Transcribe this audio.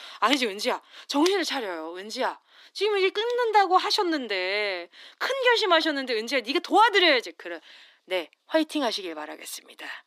아니지, 은지야. 정신을 차려요. 은지야. 지금 이게 끊는다고 하셨는데, 큰 결심하셨는데, 은지야. 네가 도와드려야지. 그래. 그러... 네. 화이팅 하시길 바라겠습니다.